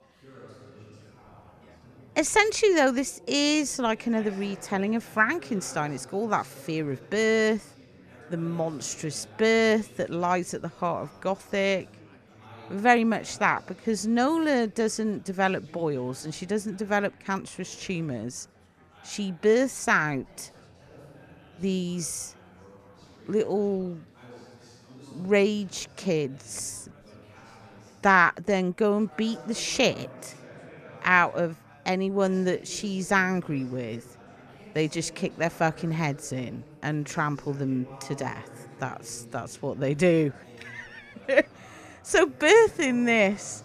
essentially though, this is like another retelling of Frankenstein. It's called that fear of birth. The monstrous birth that lies at the heart of Gothic. Very much that, because Nola doesn't develop boils and she doesn't develop cancerous tumors. She births out these little rage kids that then go and beat the shit out of anyone that she's angry with they just kick their fucking heads in and trample them to death that's that's what they do so birth in this